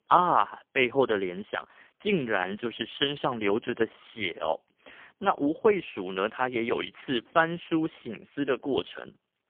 啊，背后的联想竟然就是身上流着的血哦。那吴惠鼠呢，他也有一次翻书醒思的过程，